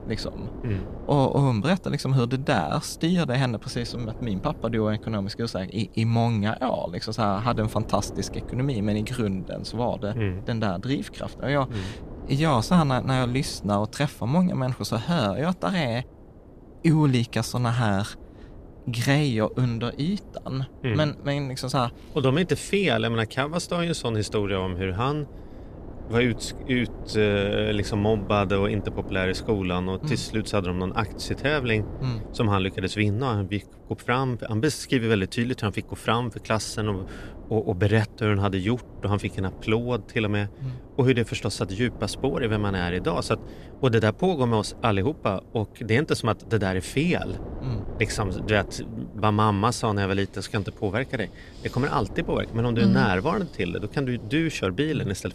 Liksom. Mm. Och, och hon berättade liksom hur det där styrde henne, precis som att min pappa du och ekonomisk ursäker, i ekonomisk ursäkt i många år. Liksom så här hade en fantastisk ekonomi, men i grunden så var det mm. den där drivkraften. Och jag, mm. jag, så här, när, när jag lyssnar och träffar många människor så hör jag att det är olika såna här grejer under ytan. Mm. – men, men liksom här... Och de är inte fel. Cavaston har ju en sån historia om hur han var ut, ut, uh, liksom mobbade och inte populär i skolan och mm. till slut så hade de någon aktietävling mm. som han lyckades vinna. Han, fick, fram. han beskriver väldigt tydligt hur han fick gå fram för klassen och, och, och berätta hur han hade gjort och han fick en applåd till och med. Mm. Och hur det förstås satt djupa spår i vem man är idag. Så att, och det där pågår med oss allihopa och det är inte som att det där är fel. Mm. Liksom, du vet, vad mamma sa när jag var liten, ska inte påverka dig. Det kommer alltid påverka. Men om du är mm. närvarande till det, då kan du, du kör bilen